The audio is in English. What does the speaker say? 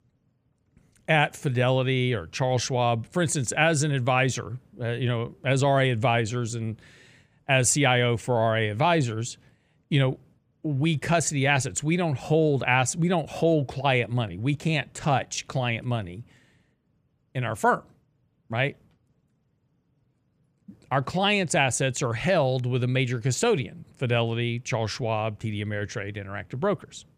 at Fidelity or Charles Schwab, for instance, as an advisor, you know, as RA advisors and as CIO for RA advisors, you know, we custody assets. We don't hold assets, we don't hold client money. We can't touch client money in our firm, right? Our clients' assets are held with a major custodian, Fidelity, Charles Schwab, TD Ameritrade, Interactive Brokers.